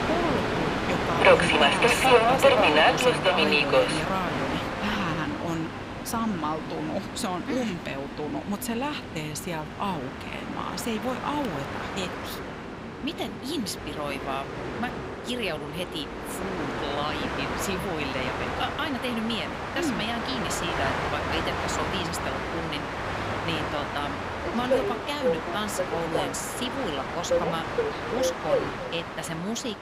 polku, joka on päässä, tai se polku sieltä aivojen ja raajojen päähän on sammaltunut, se on umpeutunut, mutta se lähtee sieltä aukeamaan. Se ei voi aueta heti. Miten inspiroivaa? Mä kirjaudun heti Foodlightin sivuille ja mä aina tehnyt mieli. Tässä mä jään kiinni siitä, että vaikka itse tässä on viisastellut tunnin, niin tota, mä oon jopa käynyt tanssikoulujen sivuilla, koska mä uskon, että se